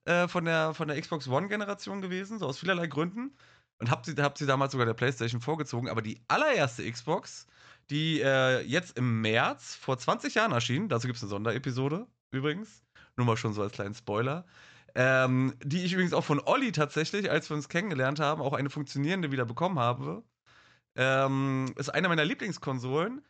äh, von, der, von der Xbox One Generation gewesen, so aus vielerlei Gründen. Und habe sie, hab sie damals sogar der PlayStation vorgezogen. Aber die allererste Xbox, die äh, jetzt im März vor 20 Jahren erschien, dazu gibt es eine Sonderepisode, übrigens, nur mal schon so als kleinen Spoiler. Ähm, die ich übrigens auch von Olli tatsächlich, als wir uns kennengelernt haben, auch eine funktionierende wieder bekommen habe, ähm, ist eine meiner Lieblingskonsolen,